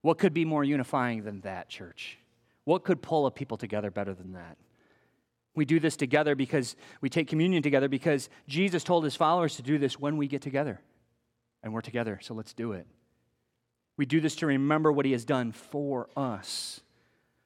What could be more unifying than that, church? What could pull a people together better than that? We do this together because we take communion together because Jesus told his followers to do this when we get together. And we're together, so let's do it. We do this to remember what he has done for us.